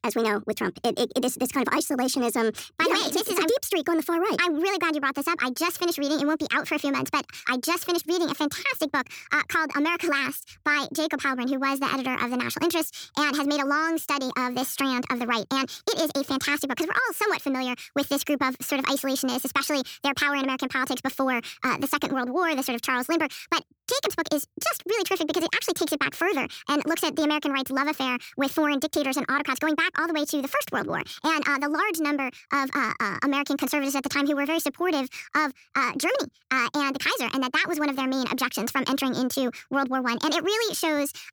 as we know, with Trump. It, it, it, this, this kind of isolationism. By you the way, know, it's this a, is a I'm, deep streak on the far right. I'm really glad you brought this up. I just finished reading, it won't be out for a few months, but I just finished reading a fantastic book uh, called America Last by jacob Halbrin, who was the editor of the national interest and has made a long study of this strand of the right and it is a fantastic book because we're all somewhat familiar with this group of sort of isolationists especially their power in american politics before uh, the second world war the sort of charles lindbergh but Jacob's book is just really terrific because it actually takes it back further and looks at the American rights love affair with foreign dictators and autocrats going back all the way to the First World War and uh, the large number of uh, uh, American conservatives at the time who were very supportive of uh, Germany. Uh, and the Kaiser, and that that was one of their main objections from entering into World War One, and it really shows.